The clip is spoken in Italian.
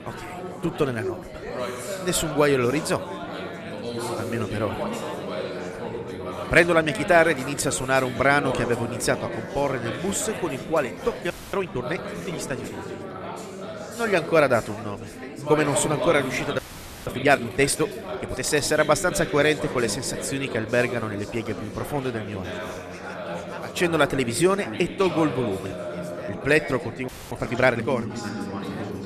Ok, tutto nella norma. Nessun guaio all'orizzonte. Almeno per ora. Prendo la mia chitarra ed inizio a suonare un brano che avevo iniziato a comporre nel bus con il quale toccherò in tournée tutti gli Stati Uniti. Non gli ho ancora dato un nome, come non sono ancora riuscito ad affibbiargli un testo che potesse essere abbastanza coerente con le sensazioni che albergano nelle pieghe più profonde del mio animo. Accendo la televisione e tolgo il volume. Il plettro continua a far vibrare le corde.